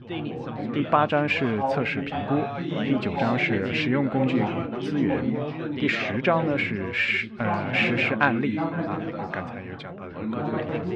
。第八章是测试评估。第九章是使用工具与资源。第十章呢是实呃实施案例啊，就刚才有讲到的各个地方